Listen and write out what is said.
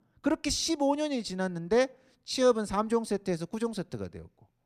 그렇게 15년이 지났는데 취업은 3종 세트에서 9종 세트가 되었고